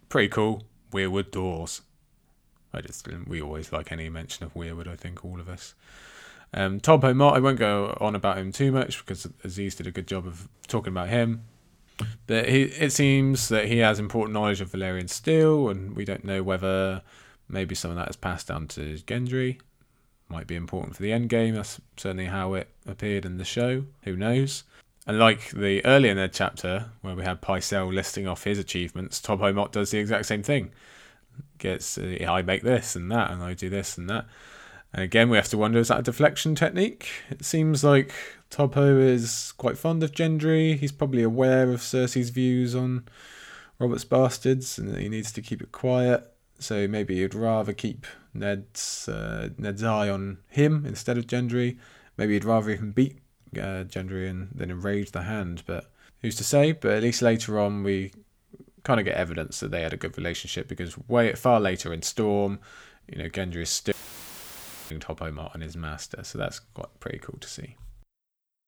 pretty cool weirwood doors. I just we always like any mention of weirwood. I think all of us. Um, Tob Homot, I won't go on about him too much because Aziz did a good job of talking about him. But he, it seems that he has important knowledge of Valerian Steel, and we don't know whether maybe some of that has passed down to Gendry. Might be important for the endgame, that's certainly how it appeared in the show. Who knows? And like the earlier Ned chapter, where we had Picel listing off his achievements, Tob Homot does the exact same thing. Gets, uh, I make this and that, and I do this and that. And again, we have to wonder is that a deflection technique? It seems like Topo is quite fond of Gendry. He's probably aware of Cersei's views on Robert's bastards and that he needs to keep it quiet. So maybe he'd rather keep Ned's, uh, Ned's eye on him instead of Gendry. Maybe he'd rather even beat uh, Gendry and then enrage the hand. But who's to say? But at least later on, we kind of get evidence that they had a good relationship because way far later in Storm, you know, Gendry is still. Defending Topo Mart and his master, so that's quite pretty cool to see.